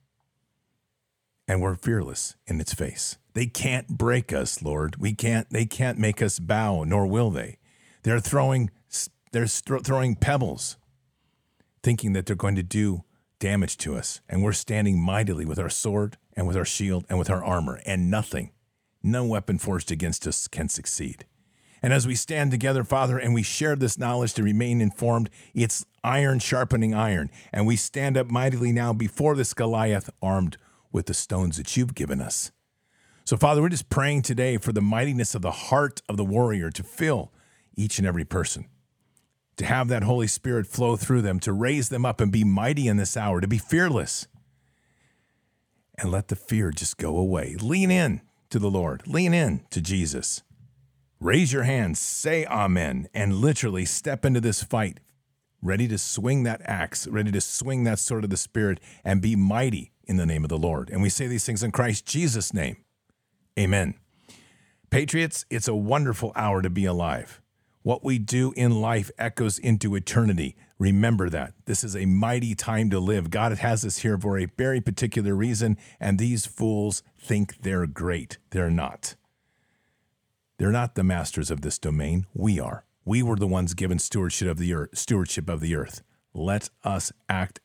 and we're fearless in its face they can't break us lord we can't they can't make us bow nor will they they're throwing, they're throwing pebbles thinking that they're going to do damage to us and we're standing mightily with our sword and with our shield and with our armor and nothing no weapon forced against us can succeed. And as we stand together, Father, and we share this knowledge to remain informed, it's iron sharpening iron. And we stand up mightily now before this Goliath armed with the stones that you've given us. So, Father, we're just praying today for the mightiness of the heart of the warrior to fill each and every person, to have that Holy Spirit flow through them, to raise them up and be mighty in this hour, to be fearless and let the fear just go away. Lean in to the Lord, lean in to Jesus. Raise your hands, say amen, and literally step into this fight, ready to swing that axe, ready to swing that sword of the Spirit, and be mighty in the name of the Lord. And we say these things in Christ Jesus' name. Amen. Patriots, it's a wonderful hour to be alive. What we do in life echoes into eternity. Remember that. This is a mighty time to live. God has us here for a very particular reason, and these fools think they're great. They're not. They're not the masters of this domain. We are. We were the ones given stewardship of the earth. Stewardship of the earth. Let us act